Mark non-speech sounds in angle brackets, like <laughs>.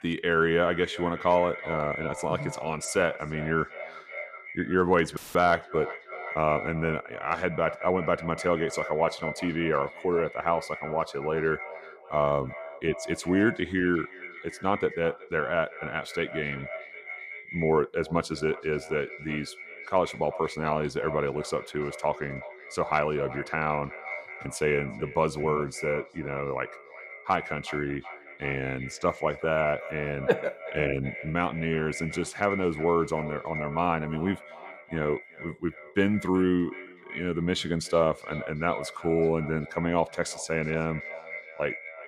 the area I guess you want to call it uh and it's not mm-hmm. like it's on set I mean you're your your voice back but uh and then I had back I went back to my tailgate so I can watch it on TV or a quarter at the house so I can watch it later Um, it's it's weird to hear it's not that that they're at an app state game more as much as it is that these college football personalities that everybody looks up to is talking so highly of your town and saying the buzzwords that you know like high country and stuff like that and <laughs> and mountaineers and just having those words on their on their mind i mean we've you know we've been through you know the michigan stuff and, and that was cool and then coming off texas a&m like